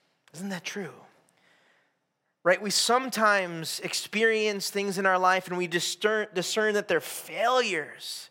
Isn't that true? Right? We sometimes experience things in our life and we discern that they're failures.